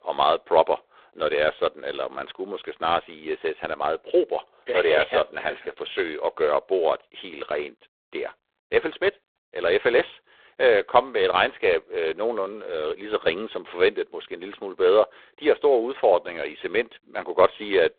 og meget proper når det er sådan, eller man skulle måske snart sige ISS, han er meget prober, når det er sådan, at han skal forsøge at gøre bordet helt rent der. F.L. Schmidt, eller FLS, komme med et regnskab, nogenlunde lige så ringe som forventet, måske en lille smule bedre. De har store udfordringer i cement. Man kunne godt sige, at